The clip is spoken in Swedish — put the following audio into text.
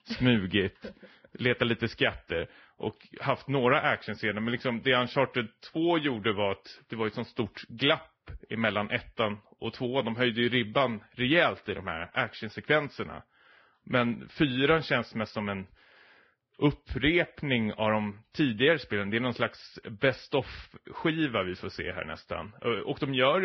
smugit, letat lite skatter och haft några actionscener. Men liksom det Uncharted 2 gjorde var att det var ett sånt stort glapp mellan ettan och två. De höjde ju ribban rejält i de här actionsekvenserna. Men fyran känns mest som en upprepning av de tidigare spelen. Det är någon slags best-off-skiva vi får se här nästan. Och de gör